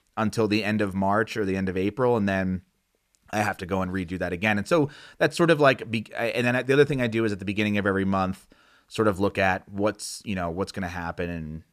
until the end of March or the end of April, and then I have to go and redo that again. And so that's sort of like. Be, and then the other thing I do is at the beginning of every month, sort of look at what's you know what's going to happen, and